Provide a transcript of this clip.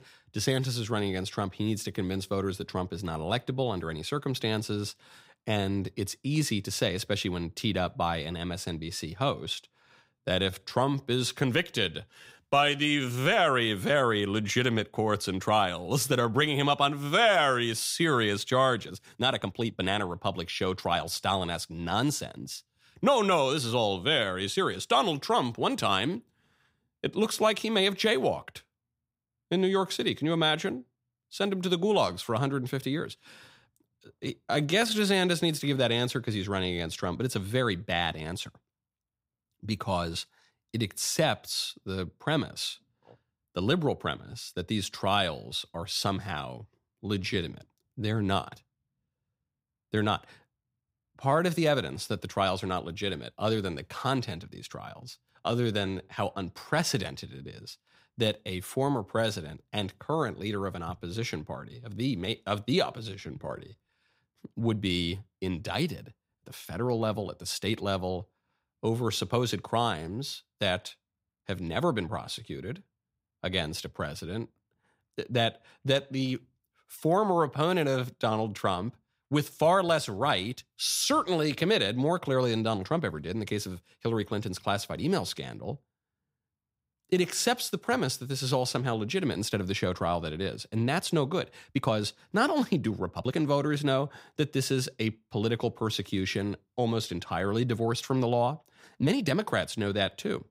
Desantis is running against Trump; he needs to convince voters that Trump is not electable under any circumstances. And it's easy to say, especially when teed up by an MSNBC host, that if Trump is convicted by the very, very legitimate courts and trials that are bringing him up on very serious charges—not a complete banana republic show trial, Stalin-esque nonsense. No, no, this is all very serious. Donald Trump, one time, it looks like he may have jaywalked in New York City. Can you imagine? Send him to the gulags for 150 years. I guess Desantis needs to give that answer because he's running against Trump. But it's a very bad answer because it accepts the premise, the liberal premise, that these trials are somehow legitimate. They're not. They're not. Part of the evidence that the trials are not legitimate, other than the content of these trials, other than how unprecedented it is that a former president and current leader of an opposition party, of the, of the opposition party, would be indicted at the federal level, at the state level, over supposed crimes that have never been prosecuted against a president, that, that the former opponent of Donald Trump. With far less right, certainly committed more clearly than Donald Trump ever did in the case of Hillary Clinton's classified email scandal, it accepts the premise that this is all somehow legitimate instead of the show trial that it is. And that's no good because not only do Republican voters know that this is a political persecution almost entirely divorced from the law, many Democrats know that too.